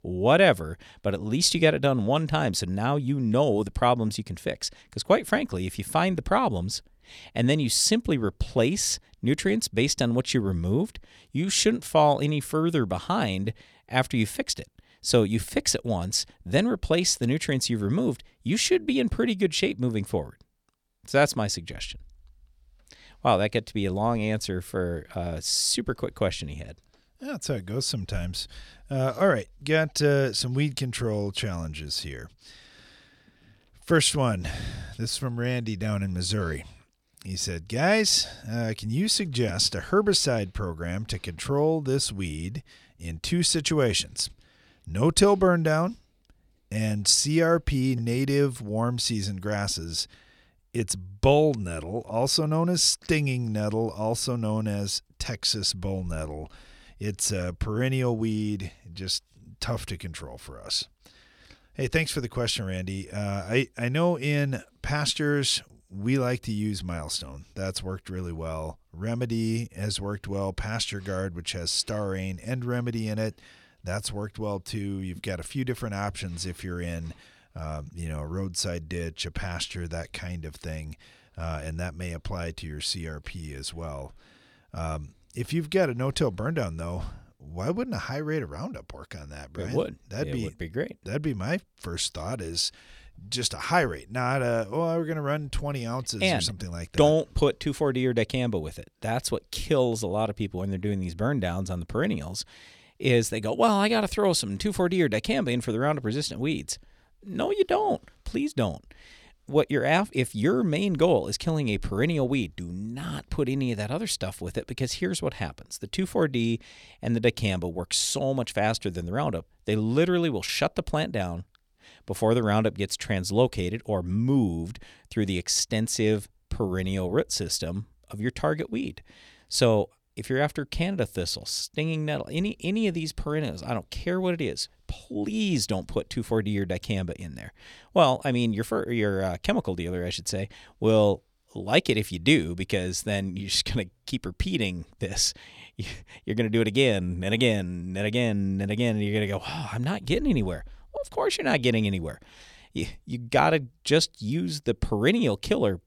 whatever, but at least you got it done one time. So now you know the problems you can fix. Because quite frankly, if you find the problems, and then you simply replace nutrients based on what you removed, you shouldn't fall any further behind after you fixed it. So you fix it once, then replace the nutrients you've removed, you should be in pretty good shape moving forward. So that's my suggestion. Wow, that got to be a long answer for a super quick question he had. Yeah, that's how it goes sometimes. Uh, all right, got uh, some weed control challenges here. First one this is from Randy down in Missouri he said guys uh, can you suggest a herbicide program to control this weed in two situations no-till burndown and crp native warm-season grasses. it's bull nettle also known as stinging nettle also known as texas bull nettle it's a perennial weed just tough to control for us hey thanks for the question randy uh, i i know in pastures. We like to use milestone. That's worked really well. Remedy has worked well. Pasture Guard, which has star rain and remedy in it, that's worked well too. You've got a few different options if you're in, uh, you know, a roadside ditch, a pasture, that kind of thing, uh, and that may apply to your CRP as well. Um, if you've got a no-till burn down though, why wouldn't a high rate of Roundup work on that? Brian? It would. That'd it be, would be great. That'd be my first thought. Is just a high rate, not a. Oh, we're gonna run twenty ounces and or something like that. Don't put two, D or dicamba with it. That's what kills a lot of people when they're doing these burn downs on the perennials. Is they go well? I gotta throw some two, D or dicamba in for the round of persistent weeds. No, you don't. Please don't. What your af- if your main goal is killing a perennial weed, do not put any of that other stuff with it because here's what happens. The 24 D and the dicamba work so much faster than the Roundup. They literally will shut the plant down. Before the roundup gets translocated or moved through the extensive perennial root system of your target weed, so if you're after Canada thistle, stinging nettle, any any of these perennials, I don't care what it is, please don't put 24D or dicamba in there. Well, I mean your fur, your uh, chemical dealer, I should say, will like it if you do because then you're just going to keep repeating this. you're going to do it again and again and again and again. and You're going to go, oh, I'm not getting anywhere. Well, of course, you're not getting anywhere. You, you got to just use the perennial killer